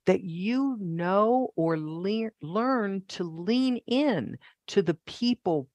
that you know or lear- learn to lean in to the people,